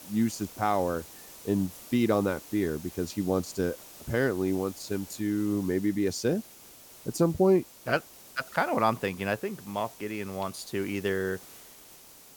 use his power and feed on that fear because he wants to apparently wants him to maybe be a Sith at some point that that's kind of what I'm thinking I think Moff Gideon wants to either